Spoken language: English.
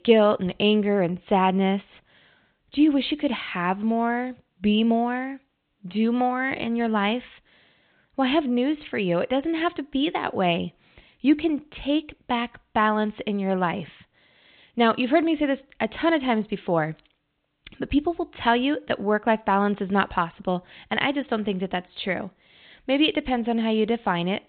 guilt and anger and sadness? Do you wish you could have more, be more, do more in your life? Well, I have news for you. It doesn't have to be that way. You can take back balance in your life. Now, you've heard me say this a ton of times before but people will tell you that work-life balance is not possible and i just don't think that that's true maybe it depends on how you define it